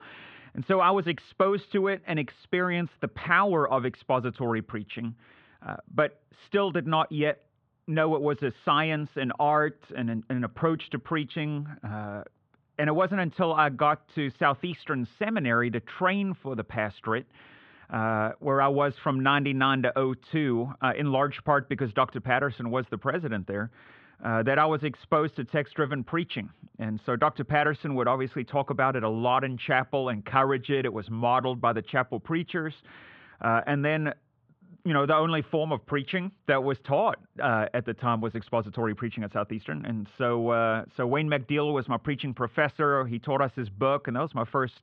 And so I was exposed to it and experienced the power of expository preaching, uh, but still did not yet know it was a science and art and an, an approach to preaching. Uh, and it wasn't until I got to Southeastern Seminary to train for the pastorate. Uh, where I was from ninety nine to two uh, in large part because Dr. Patterson was the president there, uh, that I was exposed to text driven preaching, and so Dr. Patterson would obviously talk about it a lot in chapel, encourage it. It was modeled by the chapel preachers, uh, and then you know the only form of preaching that was taught uh, at the time was expository preaching at southeastern and so uh, so Wayne McDill was my preaching professor, he taught us his book, and that was my